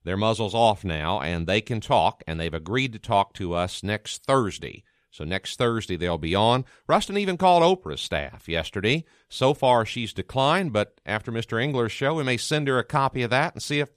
their muzzle's off now, and they can talk, and they've agreed to talk to us next Thursday. So, next Thursday, they'll be on. Rustin even called Oprah's staff yesterday. So far, she's declined, but after Mr. Engler's show, we may send her a copy of that and see if